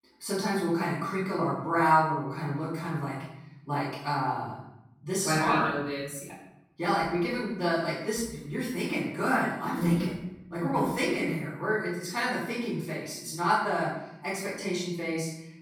sometimes we'll kind of crinkle our brow and we'll kind of look kind of like, like, uh, this is why hard. I know this. Yeah. Yeah. Like we give them the, like this, you're thinking good. I'm thinking. Mm-hmm like we're mm-hmm. all thinking here we're it's kind of the thinking face it's not the expectation face